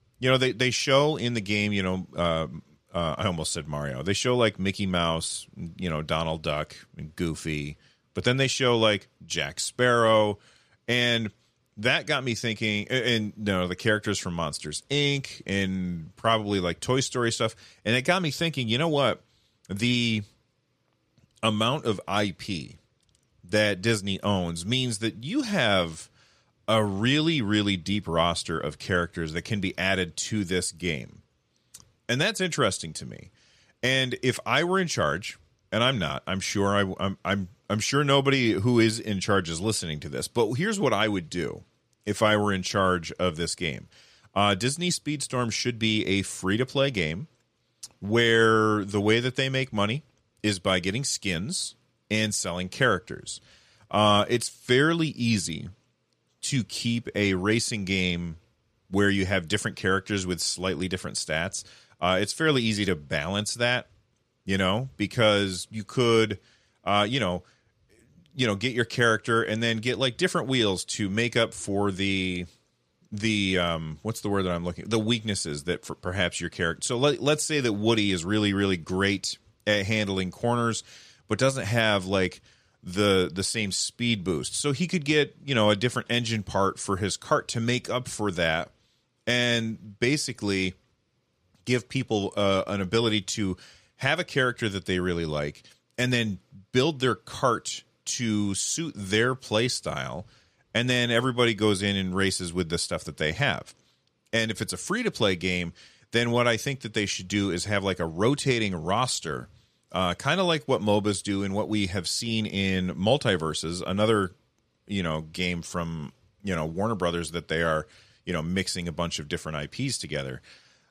you know they, they show in the game you know um, uh, i almost said mario they show like mickey mouse you know donald duck and goofy but then they show like jack sparrow and that got me thinking and, and you know the characters from monsters inc and probably like toy story stuff and it got me thinking you know what the amount of ip that disney owns means that you have a really really deep roster of characters that can be added to this game and that's interesting to me and if i were in charge and i'm not i'm sure I, I'm, I'm, I'm sure nobody who is in charge is listening to this but here's what i would do if i were in charge of this game uh, disney speedstorm should be a free to play game where the way that they make money is by getting skins and selling characters uh, it's fairly easy to keep a racing game where you have different characters with slightly different stats, uh, it's fairly easy to balance that, you know, because you could, uh, you know, you know, get your character and then get like different wheels to make up for the the um, what's the word that I'm looking at? the weaknesses that for perhaps your character. So let, let's say that Woody is really really great at handling corners, but doesn't have like the the same speed boost so he could get you know a different engine part for his cart to make up for that and basically give people uh, an ability to have a character that they really like and then build their cart to suit their play style and then everybody goes in and races with the stuff that they have and if it's a free to play game then what i think that they should do is have like a rotating roster uh, kind of like what MOBAs do, and what we have seen in multiverses. Another, you know, game from you know Warner Brothers that they are, you know, mixing a bunch of different IPs together.